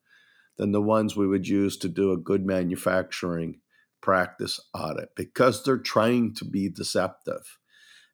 than the ones we would use to do a good manufacturing practice audit because they're trying to be deceptive.